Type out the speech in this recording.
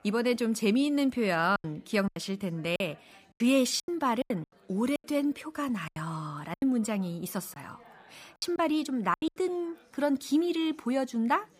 이번엔 좀 재미있는 표현 기억나실 텐데, 그의 신발은 오래된 표가 나요 라는 문장이 있었어요 신발이 좀 나이든 그런 기미를 보여준다